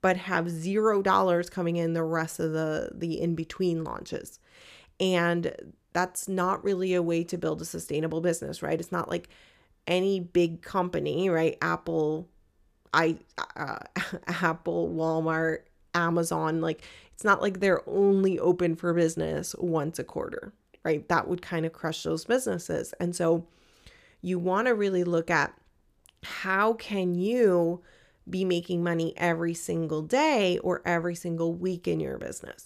but have zero dollars coming in the rest of the the in between launches. And that's not really a way to build a sustainable business, right? It's not like any big company, right? Apple, I, uh, Apple, Walmart, Amazon, like it's not like they're only open for business once a quarter right that would kind of crush those businesses and so you want to really look at how can you be making money every single day or every single week in your business